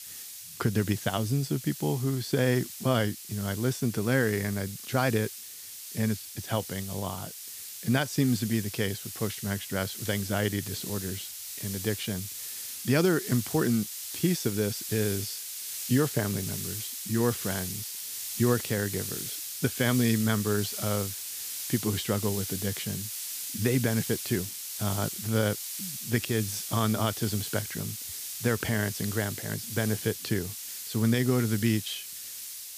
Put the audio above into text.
Could there be thousands of people who say, well, I, you know, I listened to Larry and I tried it and it's, it's helping a lot? And that seems to be the case with post traumatic stress, with anxiety disorders and addiction. The other important piece of this is. Your family members, your friends, your caregivers, the family members of people who struggle with addiction—they benefit too. Uh, the the kids on the autism spectrum, their parents and grandparents benefit too. So when they go to the beach